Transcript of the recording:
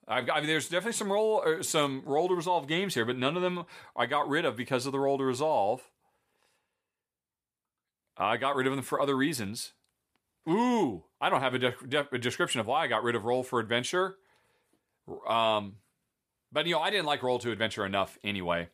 I've got, I mean, there's definitely some roll or some roll to resolve games here, but none of them I got rid of because of the roll to resolve. I got rid of them for other reasons. Ooh, I don't have a de- de- description of why I got rid of Roll for Adventure. um, But, you know, I didn't like Roll to Adventure enough anyway.